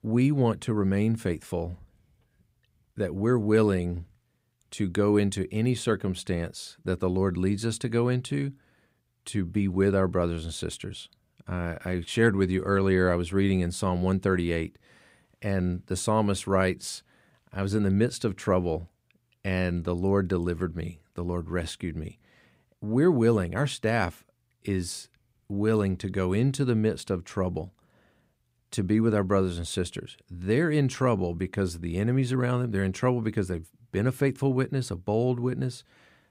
we want to remain faithful that we're willing to go into any circumstance that the Lord leads us to go into to be with our brothers and sisters. I shared with you earlier, I was reading in Psalm 138, and the psalmist writes, I was in the midst of trouble, and the Lord delivered me. The Lord rescued me. We're willing, our staff is willing to go into the midst of trouble to be with our brothers and sisters. They're in trouble because of the enemies around them, they're in trouble because they've been a faithful witness, a bold witness,